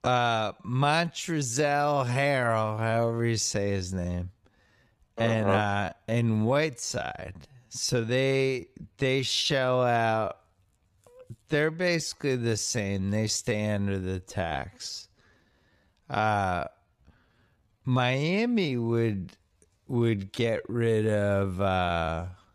uh, Montrezal Harrell, however you say his name, and uh-huh. uh, and Whiteside. So they they show out they're basically the same, they stay under the tax. Uh, Miami would would get rid of uh,